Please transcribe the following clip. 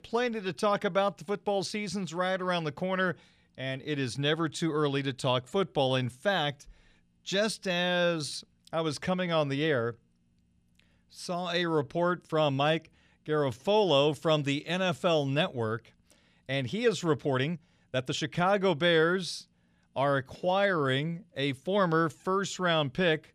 plenty to talk about. The football season's right around the corner, and it is never too early to talk football. In fact, just as I was coming on the air, saw a report from Mike Garofolo from the NFL Network, and he is reporting that the Chicago Bears are acquiring a former first-round pick